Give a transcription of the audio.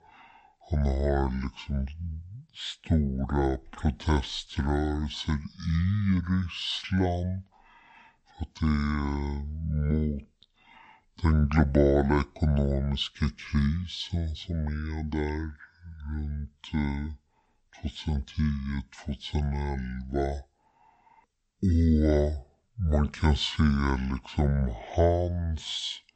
Han har liksom stora proteströrelser i Ryssland för att det är mot den globala ekonomiska krisen som är där runt 2010, 2011. Och man kan se liksom hans